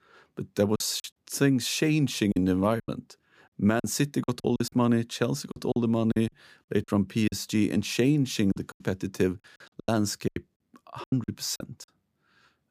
But there was things changing in the environment. Man City got all this money, Chelsea got all the money, later on PSG and changing the competitive landscape 100%. Uh,